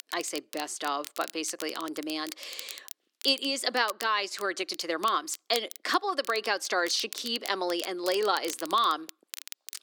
I say best of, but basically on demand. It is about guys who are addicted to their moms and a couple of the breakout stars, shakib Emily, and Layla is the mom.